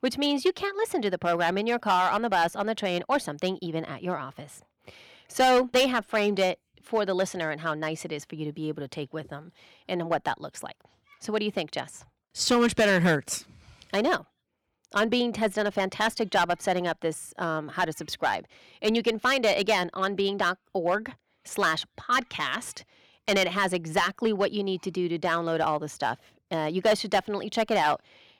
which means you can't listen to the program in your car, on the bus, on the train, or something even at your office. So they have framed it for the listener and how nice it is for you to be able to take with them, and what that looks like. So what do you think, Jess? So much better. It hurts. I know. On Being has done a fantastic job of setting up this um, how to subscribe, and you can find it again on Being slash podcast and it has exactly what you need to do to download all the stuff uh, you guys should definitely check it out